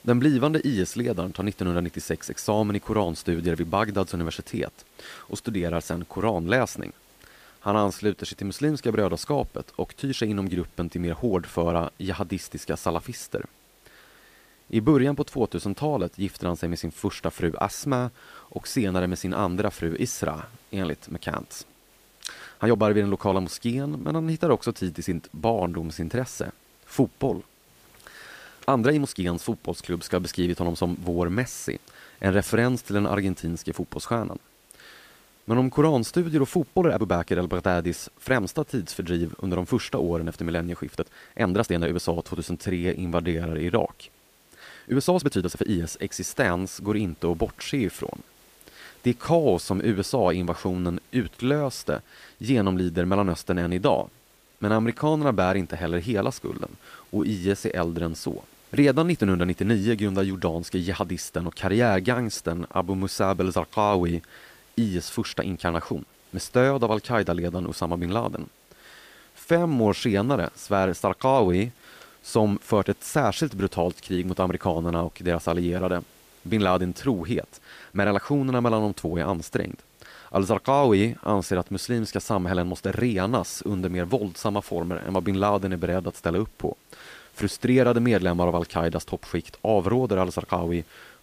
Den blivande IS-ledaren tar 1996 examen i koranstudier vid Bagdads universitet och studerar sedan koranläsning. Han ansluter sig till Muslimska brödraskapet och tyr sig inom gruppen till mer hårdföra jihadistiska salafister. I början på 2000-talet gifter han sig med sin första fru Asma och senare med sin andra fru Isra, enligt McCants. Han jobbar vid den lokala moskén men han hittar också tid till sitt barndomsintresse, fotboll. Andra i moskéns fotbollsklubb ska ha beskrivit honom som Vår Messi, en referens till den argentinske fotbollsstjärnan. Men om koranstudier och fotboll är Abu el al-Baghdadis främsta tidsfördriv under de första åren efter millennieskiftet ändras det när USA 2003 invaderar Irak. USAs betydelse för IS existens går inte att bortse ifrån. Det är kaos som USA-invasionen utlöste genomlider Mellanöstern än idag. Men amerikanerna bär inte heller hela skulden och IS är äldre än så. Redan 1999 grundar jordanska jihadisten och karriärgangsten Abu Musab el-Zarqawi IS första inkarnation med stöd av al-Qaida-ledaren Osama bin Laden. Fem år senare svär Zarqawi som fört ett särskilt brutalt krig mot amerikanerna och deras allierade bin Laden trohet, men relationerna mellan de två är ansträngd. al-Zarqawi anser att muslimska samhällen måste renas under mer våldsamma former än vad bin Laden är beredd att ställa upp på. Frustrerade medlemmar av al-Qaidas toppskikt avråder al-Zarqawi